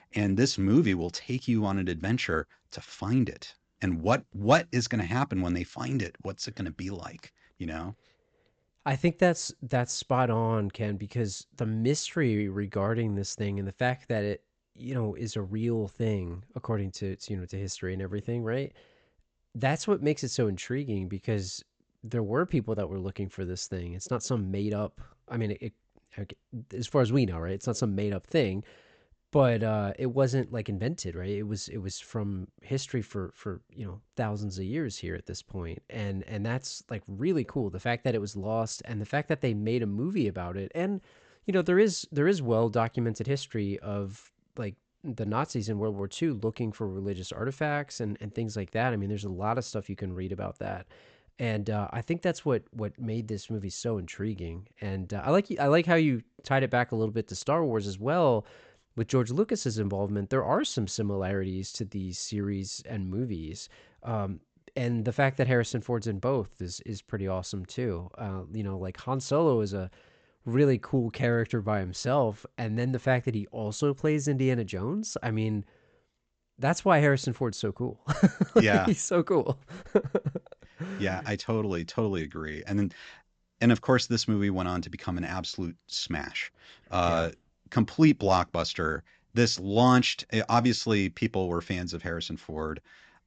and this movie will take you on an adventure to find it. And what what is going to happen when they find it? What's it going to be like? You know, I think that's that's spot on, Ken. Because the mystery regarding this thing and the fact that it you know is a real thing according to you know to history and everything, right? That's what makes it so intriguing. Because there were people that were looking for this thing. It's not some made up. I mean it. As far as we know, right? It's not some made-up thing, but uh, it wasn't like invented, right? It was, it was from history for for you know thousands of years here at this point, and and that's like really cool. The fact that it was lost, and the fact that they made a movie about it, and you know there is there is well documented history of like the Nazis in World War II looking for religious artifacts and and things like that. I mean, there's a lot of stuff you can read about that. And uh, I think that's what, what made this movie so intriguing. And uh, I like I like how you tied it back a little bit to Star Wars as well, with George Lucas's involvement. There are some similarities to these series and movies, um, and the fact that Harrison Ford's in both is is pretty awesome too. Uh, you know, like Han Solo is a really cool character by himself, and then the fact that he also plays Indiana Jones. I mean, that's why Harrison Ford's so cool. Yeah, he's so cool. Yeah, I totally, totally agree. And then, and of course, this movie went on to become an absolute smash, uh, yeah. complete blockbuster. This launched, obviously, people were fans of Harrison Ford